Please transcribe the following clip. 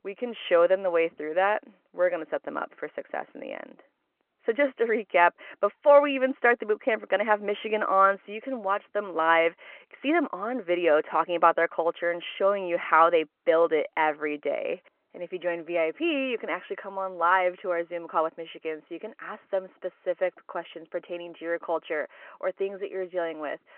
we can show them the way through that, we're gonna set them up for success in the end so just to recap before we even start the boot camp we're going to have michigan on so you can watch them live see them on video talking about their culture and showing you how they build it every day and if you join vip you can actually come on live to our zoom call with michigan so you can ask them specific questions pertaining to your culture or things that you're dealing with